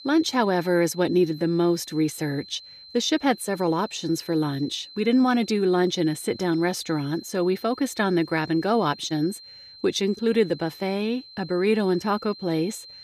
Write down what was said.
Lunch, however, is what needed the most research. The ship had several options for lunch. We didn't want to do lunch in a sit down restaurant, so we focused on the grab and go options, which included the buffet, a burrito and taco place,